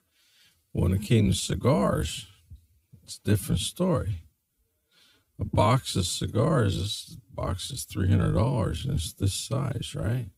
When it came to cigars, it's a different story. A box of cigars. This box is three hundred dollars, and it's this size, right?